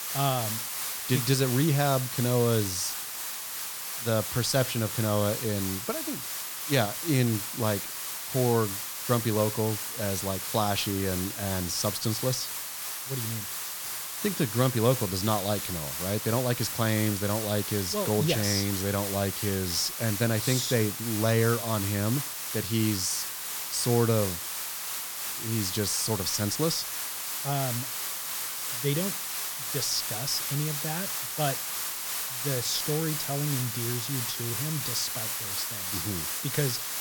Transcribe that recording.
Um, Did, it, does it rehab Kanoa's? the perception of canoa in but i think yeah in like core grumpy local as like flashy and and substanceless what do you mean i think the grumpy local does not like canoa right they don't like his claims they don't like his well, gold yes. chains they don't like his and then i think they layer on him that he's sort of he's just sort of senseless um they don't discuss any of that but the storytelling endears you to him despite those things mm-hmm. because